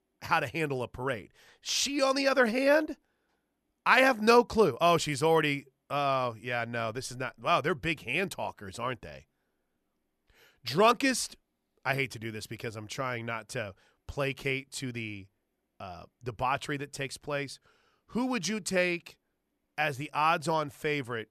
how to handle a parade. She, on the other hand, I have no clue. Oh, she's already. Oh, uh, yeah, no. This is not. Wow, they're big hand talkers, aren't they? Drunkest. I hate to do this because I'm trying not to placate to the uh, debauchery that takes place. Who would you take as the odds-on